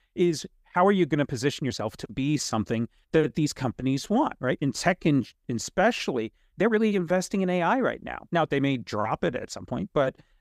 is how are you going to position yourself to be something that these companies want right in tech and in- especially they're really investing in ai right now now they may drop it at some point but